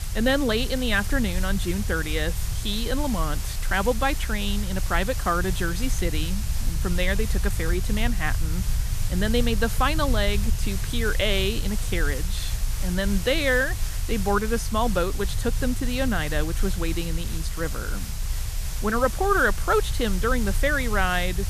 And then late in the afternoon on June 30th, he and Lamont traveled by train in a private car to Jersey City, and from there they took a ferry to Manhattan, and then they made the final leg to Pier A in a carriage. And then there they boarded a small boat which took them to the Oneida, which was waiting in the East River. When a reporter approached him during the ferry ride,